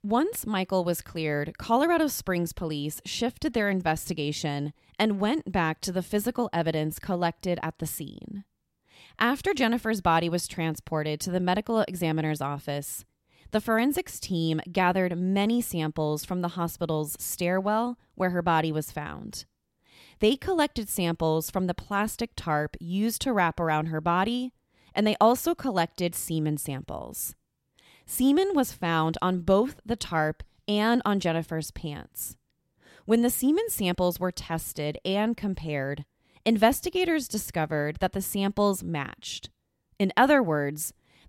Once Michael was cleared, Colorado Springs police shifted their investigation and went back to the physical evidence collected at the scene. After Jennifer's body was transported to the medical examiner's office, the forensics team gathered many samples from the hospital's stairwell where her body was found. They collected samples from the plastic tarp used to wrap around her body, and they also collected semen samples. Semen was found on both the tarp and on Jennifer's pants. When the semen samples were tested and compared, investigators discovered that the samples matched. In other words,